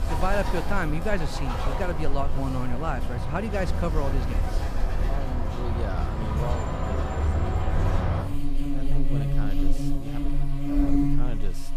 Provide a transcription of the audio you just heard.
divide up your time? You guys are seniors, so there's gotta be a lot going on in your lives, right? So how do you guys cover all these games? Um, well yeah. I mean we're all really busy. Um uh i think when it kind of just we have a group chat we kind of just